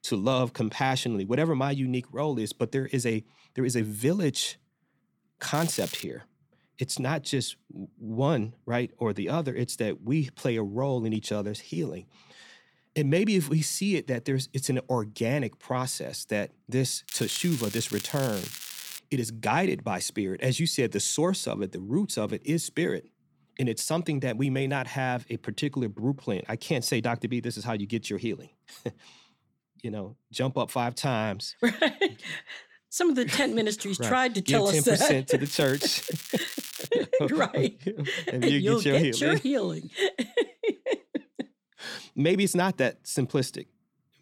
to love compassionately, whatever my unique role is, but there is a there is a village concept here it's not just one right or the other. it's that we play a role in each other's healing. and maybe if we see it that there's it's an organic process that this teshuva, this return, it is guided by spirit. as you said, the source of it, the roots of it is spirit. and it's something that we may not have a particular blueprint. plant. i can't say dr. b, this is how you get your healing. you know, jump up five times. Right. And, some of the tent ministries right. tried to Give tell 10% us. 10% to the church. right. And you and you'll get your get healing. Your healing. Maybe it's not that simplistic.